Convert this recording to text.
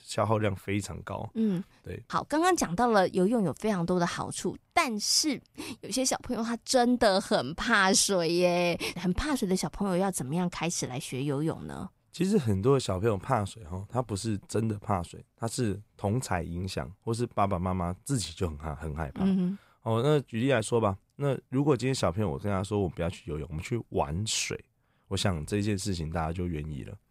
消耗量非常高。嗯、mm-hmm.，对。好，刚刚讲到了游泳有非常多的好处，但是有些小朋友他真的很怕水耶，很怕水的小朋友要怎么样开始来学游泳呢？其实很多小朋友怕水哈，他不是真的怕水，他是同彩影响，或是爸爸妈妈自己就很害很害怕、嗯。哦，那举例来说吧，那如果今天小朋友我跟他说，我不要去游泳，我们去玩水，我想这件事情大家就愿意